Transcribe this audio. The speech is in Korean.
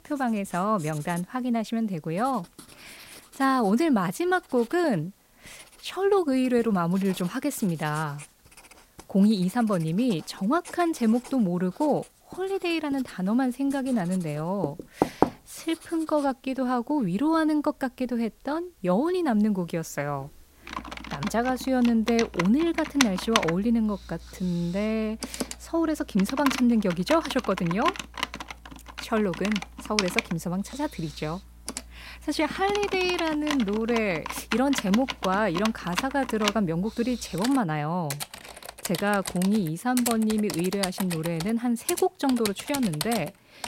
명단 확인하시면 되고요. 자, 오늘 마지막 곡은 셜록 의뢰로 마무리를 좀 하겠습니다. 0223번님이 정확한 제목도 모르고 홀리데이라는 단어만 생각이 나는데요. 슬픈 것 같기도 하고 위로하는 것 같기도 했던 여운이 남는 곡이었어요. 남자가 수였는데 오늘 같은 날씨와 어울리는 것 같은데 서울에서 김서방 찾는 격이죠? 하셨거든요. 셜록은 서울에서 김서방 찾아드리죠. 사실, 할리데이라는 노래, 이런 제목과 이런 가사가 들어간 명곡들이 제법 많아요. 제가 0223번님이 의뢰하신 노래는 한세곡 정도로 추렸는데,